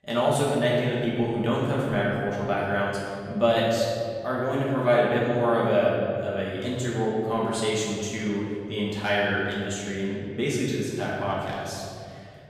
and also connecting with people who don't come from agricultural backgrounds but are going to provide a bit more of a of a integral conversation to the entire industry and basically to this entire podcast